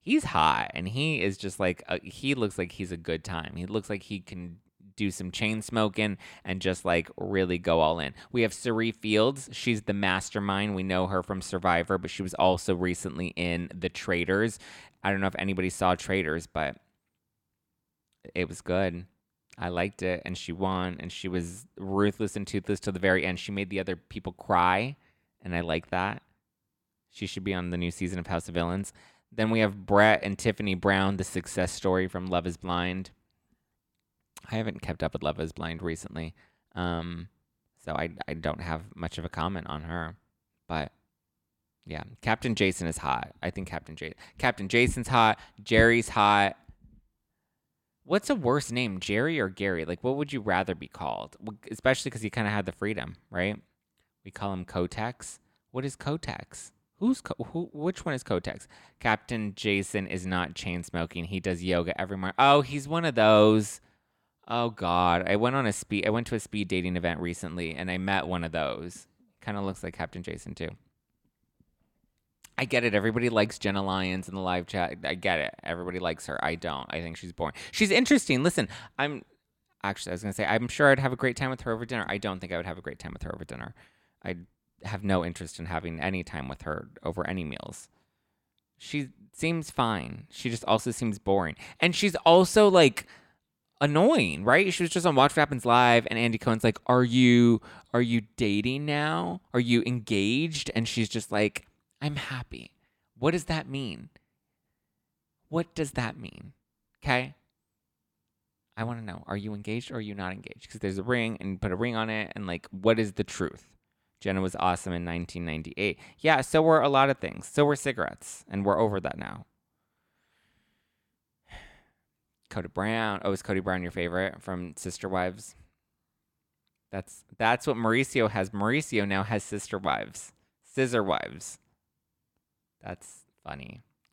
He's hot, and he is just like, a, he looks like he's a good time. He looks like he can do some chain smoking and just like really go all in. We have Sari Fields. She's the mastermind. We know her from Survivor, but she was also recently in the Traders. I don't know if anybody saw Traders, but it was good. I liked it, and she won, and she was ruthless and toothless to the very end. She made the other people cry, and I like that. She should be on the new season of House of Villains. Then we have Brett and Tiffany Brown, the success story from Love Is Blind. I haven't kept up with Love Is Blind recently, um, so I I don't have much of a comment on her. But yeah, Captain Jason is hot. I think Captain jay Captain Jason's hot. Jerry's hot. What's a worse name, Jerry or Gary? Like, what would you rather be called? Especially because he kind of had the freedom, right? We call him Kotex. What is Kotex? Who's, Co- who, which one is Kotex? Captain Jason is not chain smoking. He does yoga every morning. Oh, he's one of those. Oh God. I went on a speed, I went to a speed dating event recently and I met one of those. Kind of looks like Captain Jason too i get it everybody likes jenna lyons in the live chat i get it everybody likes her i don't i think she's boring she's interesting listen i'm actually i was going to say i'm sure i'd have a great time with her over dinner i don't think i would have a great time with her over dinner i have no interest in having any time with her over any meals she seems fine she just also seems boring and she's also like annoying right she was just on watch what happens live and andy cohen's like are you are you dating now are you engaged and she's just like I'm happy. What does that mean? What does that mean? Okay. I want to know: Are you engaged or are you not engaged? Because there's a ring, and you put a ring on it, and like, what is the truth? Jenna was awesome in 1998. Yeah, so were a lot of things. So were cigarettes, and we're over that now. Cody Brown. Oh, is Cody Brown your favorite from Sister Wives? That's that's what Mauricio has. Mauricio now has Sister Wives, Scissor Wives. That's funny.